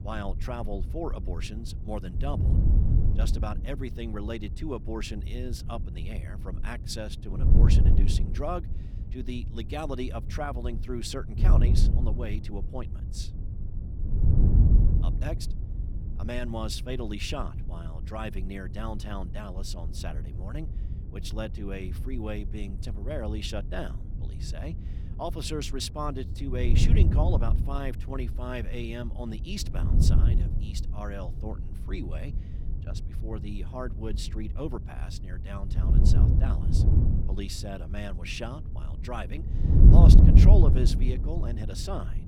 while travel for abortions more than doubled just about everything related to abortion is up in the air from access to an abortion inducing drug to the legality of traveling through certain counties on the way to appointments up next a man was fatally shot while driving near downtown dallas on saturday morning which led to a freeway being temporarily shut down police say officers responded to a shooting call about 5:25 a.m. on the eastbound side of east rl thornton freeway just before the hardwood street overpass near downtown in south dallas, police said a man was shot while driving, lost control of his vehicle and hit a